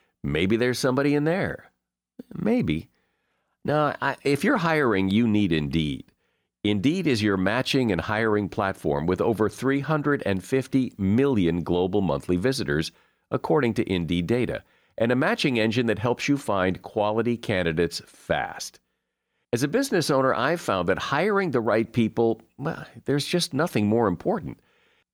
Maybe there's somebody in there. Maybe. Now, I, if you're hiring, you need Indeed. Indeed is your matching and hiring platform with over 350 million global monthly visitors. According to Indeed Data, and a matching engine that helps you find quality candidates fast. As a business owner, I've found that hiring the right people, well, there's just nothing more important.